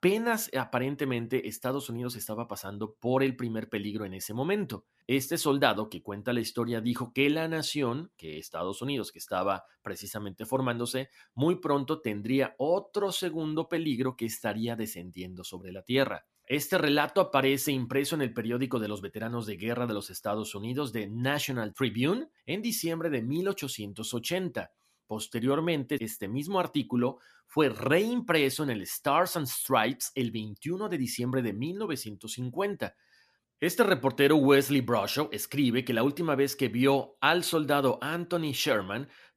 aparentemente Estados Unidos estaba pasando por el primer peligro en ese momento. Este soldado que cuenta la historia dijo que la nación, que Estados Unidos, que estaba precisamente formándose, muy pronto tendría otro segundo peligro que estaría descendiendo sobre la Tierra. Este relato aparece impreso en el periódico de los veteranos de guerra de los Estados Unidos de National Tribune en diciembre de 1880. Posteriormente, este mismo artículo fue reimpreso en el Stars and Stripes el 21 de diciembre de 1950. Este reportero Wesley Broshow escribe que la última vez que vio al soldado Anthony Sherman